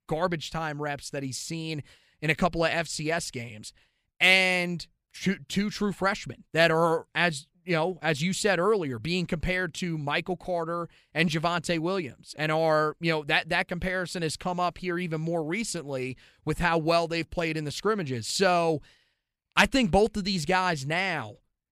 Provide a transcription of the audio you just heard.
garbage time reps that he's seen in a couple of FCS games. And two true freshmen that are, as you know, as you said earlier, being compared to Michael Carter and Javante Williams. And are, you know, that that comparison has come up here even more recently with how well they've played in the scrimmages. So I think both of these guys now